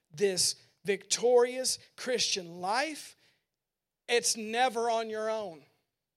this victorious Christian life. It's never on your own,